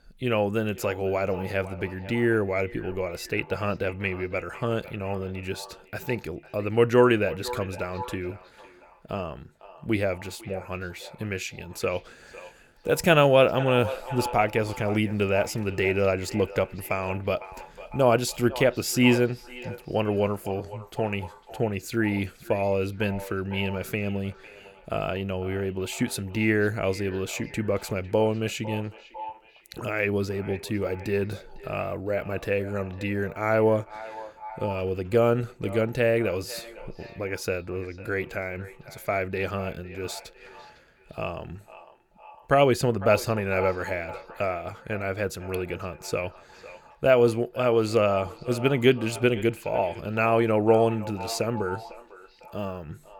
you know, then it's like, well, why don't we have the bigger deer? Why do people go out of state to hunt to have maybe a better hunt? You know, then you just, I think the majority of that just comes down to um, we have just more hunters in Michigan. So that's kind of what I'm going to, this podcast will kind of lead into that. Some of the data that I just looked up and found. But no, I just recap the season. It's wonderful, wonderful. 20. 23 fall has been for me and my family uh, you know we were able to shoot some deer I was able to shoot two bucks my bow in Michigan I was able to I did uh, wrap my tag around a deer in Iowa uh, with a gun the gun tag that was like I said it was a great time it's a five day hunt and just um probably some of the best hunting that I've ever had uh, and I've had some really good hunts so that was, that was, uh, it's been a good, there's been a good fall. And now, you know, rolling into December, um,